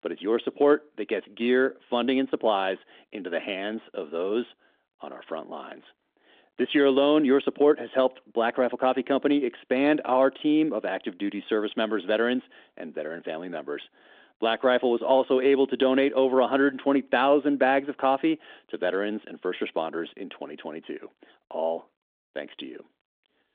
but it's your support that gets gear, funding, and supplies into the hands of those. On our front lines. This year alone, your support has helped Black Rifle Coffee Company expand our team of active duty service members, veterans, and veteran family members. Black Rifle was also able to donate over 120,000 bags of coffee to veterans and first responders in 2022. All thanks to you.